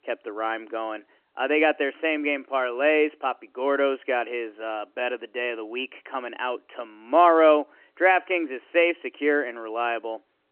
kept the rhyme going. Uh, they got their same game parlays. Poppy Gordos got his uh, bet of the day of the week coming out tomorrow. DraftKings is safe, secure, and reliable.